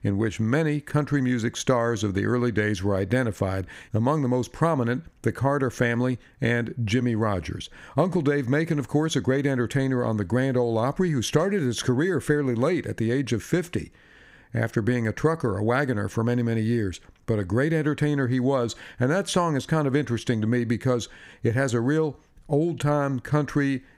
in which many country music stars of the early days were identified. Among the most prominent, the Carter family and Jimmy Rogers. Uncle Dave Macon, of course, a great entertainer on the Grand Ole Opry, who started his career fairly late at the age of 50. After being a trucker, a wagoner for many, many years. But a great entertainer he was. And that song is kind of interesting to me because it has a real old time country